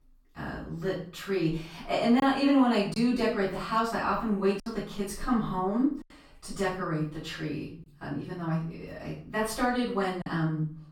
uh, lit tree, and then even when I do decorate the house, I often wait till the kids come home to decorate the tree. Um, even though I, I that started when um,